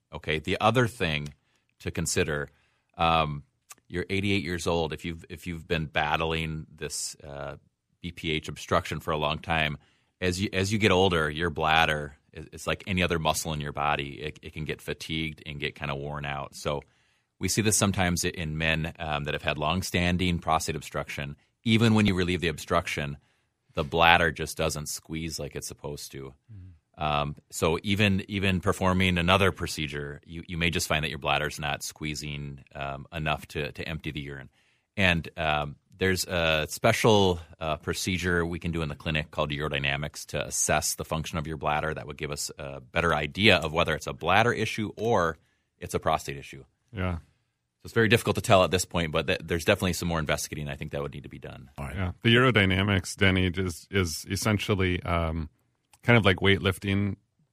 Okay. The other thing to consider. um, you're 88 years old if you if you've been battling this uh, BPH obstruction for a long time as you as you get older, your bladder it's like any other muscle in your body it, it can get fatigued and get kind of worn out. So we see this sometimes in men um, that have had longstanding prostate obstruction even when you relieve the obstruction, the bladder just doesn't squeeze like it's supposed to. Mm-hmm. Um, so even even performing another procedure, you, you may just find that your bladder is not squeezing um, enough to to empty the urine. And um, there's a special uh, procedure we can do in the clinic called urodynamics to assess the function of your bladder. That would give us a better idea of whether it's a bladder issue or it's a prostate issue. Yeah, so it's very difficult to tell at this point, but th- there's definitely some more investigating. I think that would need to be done. All right. Yeah, the urodynamics, Denny, is is essentially. Um, kind of like weightlifting